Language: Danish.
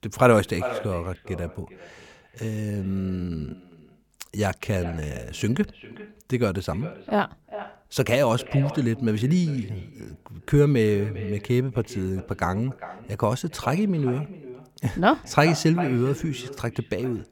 Det er fra det jeg skal gætte af på. Øh, jeg kan synke. Det gør det samme. Ja. Så kan jeg også puste lidt. Men hvis jeg lige kører med, med kæbepartiet et par gange, jeg kan også trække i mine ører. No. træk i selve øret fysisk, træk det bagud